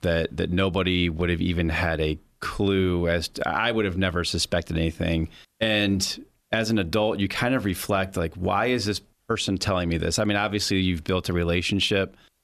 that that nobody would have even had a clue as i would have never suspected anything and as an adult you kind of reflect like why is this Person telling me this. I mean, obviously, you've built a relationship,